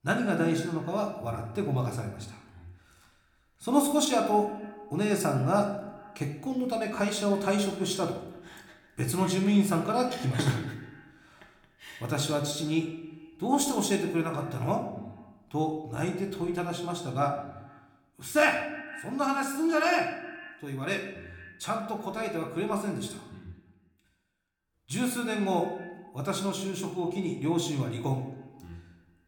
うん、何が大事なのかは笑ってごまかされました、うん、その少し後お姉さんが結婚のため会社を退職したと別の事務員さんから聞きました 私は父に「どうして教えてくれなかったの?」と泣いて問いただしましたが「う,ん、うっせえそんな話すんじゃねえ!」と言われ、うんちゃんと答えてはくれませんでした十数年後私の就職を機に両親は離婚